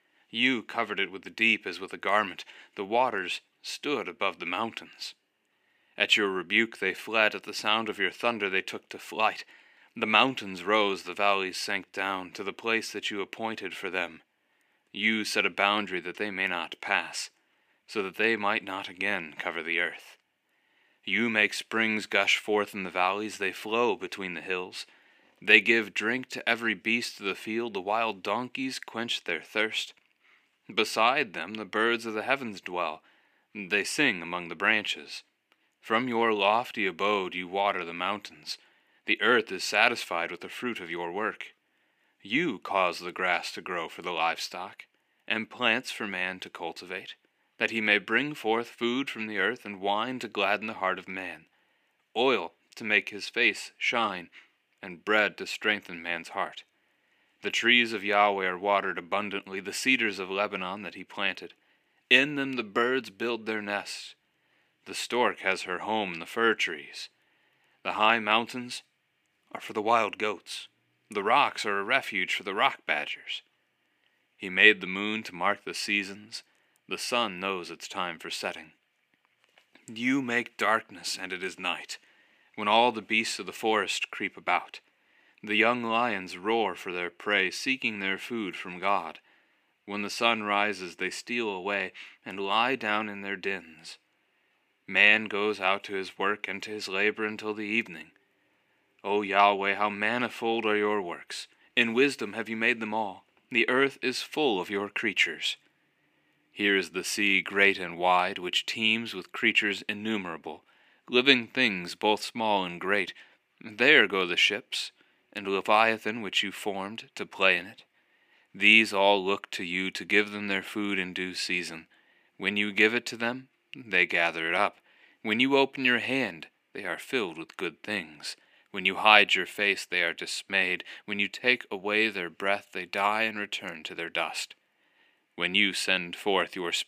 You covered it with the deep as with a garment. The waters stood above the mountains. At your rebuke they fled, at the sound of your thunder they took to flight. The mountains rose, the valleys sank down, to the place that you appointed for them. You set a boundary that they may not pass, so that they might not again cover the earth. You make springs gush forth in the valleys, they flow between the hills. They give drink to every beast of the field, the wild donkeys quench their thirst. Beside them the birds of the heavens dwell, they sing among the branches. From your lofty abode you water the mountains, the earth is satisfied with the fruit of your work. You cause the grass to grow for the livestock, and plants for man to cultivate, that he may bring forth food from the earth and wine to gladden the heart of man, oil to make his face shine. And bread to strengthen man's heart. The trees of Yahweh are watered abundantly, the cedars of Lebanon that he planted. In them the birds build their nests. The stork has her home in the fir trees. The high mountains are for the wild goats. The rocks are a refuge for the rock badgers. He made the moon to mark the seasons. The sun knows its time for setting. You make darkness, and it is night. When all the beasts of the forest creep about. The young lions roar for their prey, seeking their food from God. When the sun rises, they steal away and lie down in their dens. Man goes out to his work and to his labor until the evening. O Yahweh, how manifold are your works! In wisdom have you made them all. The earth is full of your creatures. Here is the sea, great and wide, which teems with creatures innumerable. Living things, both small and great, there go the ships, and Leviathan which you formed to play in it. These all look to you to give them their food in due season. When you give it to them, they gather it up. When you open your hand, they are filled with good things. When you hide your face, they are dismayed. When you take away their breath, they die and return to their dust. When you send forth your